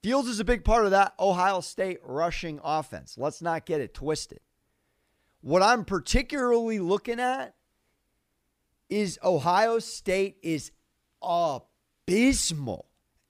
Fields is a big part of that Ohio State rushing offense. Let's not get it twisted. What I'm particularly looking at is Ohio State is Abysmal